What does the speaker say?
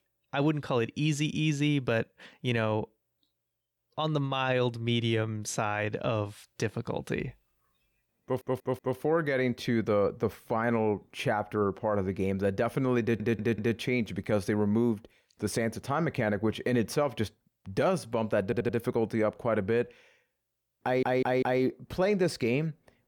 I wouldn't call it easy easy but you know on the mild medium side of difficulty before getting to the the final chapter or part of the game that definitely did change because they removed the santa time mechanic which in itself just does bump that difficulty up quite a bit i playing this game